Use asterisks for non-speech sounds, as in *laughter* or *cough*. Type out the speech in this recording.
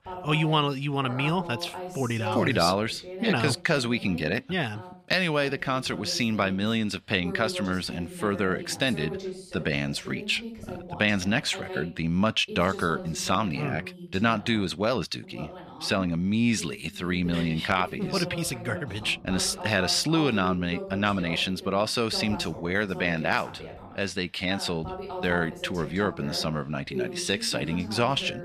know, oh, you want a, you want a meal? That's $40. $40. Yeah, because you know. we can get it. Yeah. Anyway, the concert was seen by millions of paying customers and further extended the band's reach. Uh, the band's next record, the much darker Insomniac, oh. did not do as well as Dookie, selling a measly three million copies. *laughs* what a piece of garbage! And a, had a slew of nomi- a nominations, but also seemed to wear the band out, as they canceled their tour of Europe in the summer of 1996, citing exhaustion.